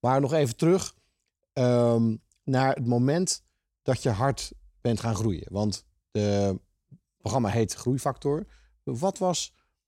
Maar nog even terug um, naar het moment dat je hard bent gaan groeien. Want de. Het programma heet groeifactor. Wat was